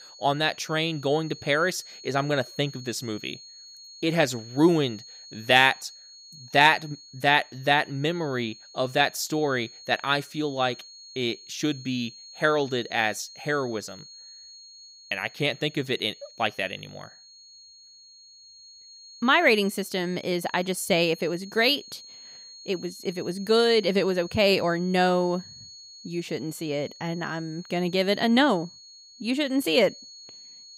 on that train going to Paris is I'm going to think of this movie. It has ruined that that that that memory of that story that I feel like it should be heralded as heroism, and I can't think of it in, like that anymore. My rating system is I just say if it was great it was if it was good if it was okay or no you shouldn't see it and i'm going to give it a no you shouldn't see it